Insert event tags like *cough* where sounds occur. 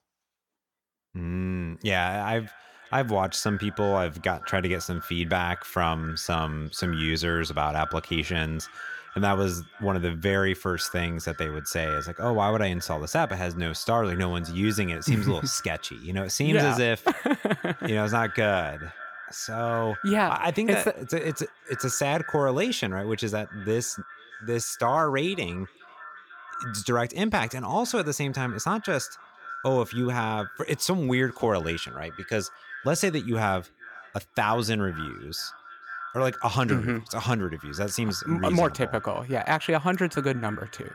Mm, yeah, I've I've watched some people. I've got tried to get some feedback from some some users about applications, and that was one of the very first things that they would say is like, "Oh, why would I install this app? It has no stars. Like no one's using it. It seems a little *laughs* sketchy. You know, it seems yeah. as if you know it's not good." So yeah, I think it's that the, it's a, it's a, it's a sad correlation, right? Which is that this this star rating it's direct impact, and also at the same time, it's not just Oh, if you have it's some weird correlation, right? Because let's say that you have a thousand reviews, or like a hundred, a mm-hmm. hundred reviews. That seems reasonable. more typical. Yeah, actually, a hundred a good number too.